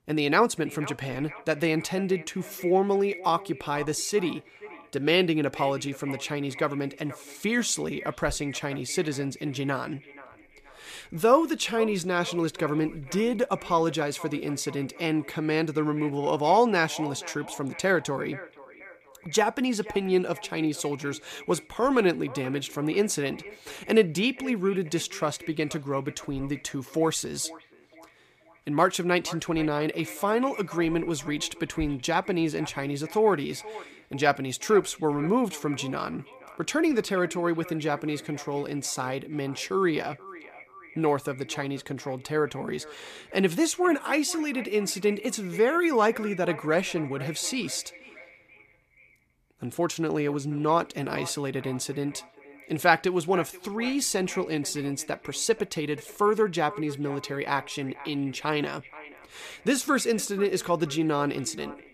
and the announcement from Japan that they intended to formally occupy the city, demanding an apology from the Chinese government and fiercely oppressing Chinese citizens in Jinan. Though the Chinese nationalist government did apologize for the incident and command the removal of all nationalist troops from the territory, Japanese opinion of Chinese soldiers was permanently damaged from the incident, and a deeply rooted distrust began to grow between the two forces. In March of 1929, a final agreement was reached between Japanese and Chinese authorities, and Japanese troops were removed from Jinan, returning the territory within Japanese control inside Manchuria, north of the Chinese controlled territories. And if this were an isolated incident, it's very likely that aggression would have ceased. Unfortunately, it was not an isolated incident. In fact, it was one of three central incidents that precipitated further Japanese military action in China. This first incident is called the Jinan Incident.